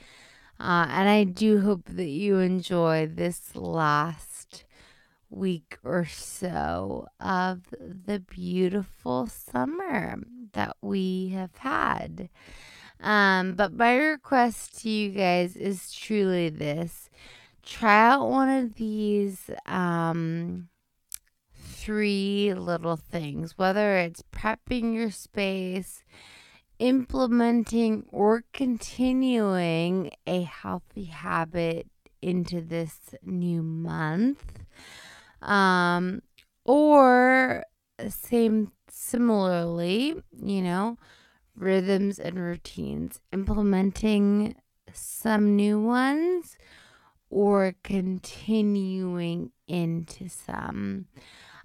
Uh, and I do hope that you enjoy this last week or so of the beautiful summer that we have had. Um, but my request to you guys is truly this try out one of these. Um, Three little things, whether it's prepping your space, implementing or continuing a healthy habit into this new month, um, or same similarly, you know, rhythms and routines, implementing some new ones or continuing into some.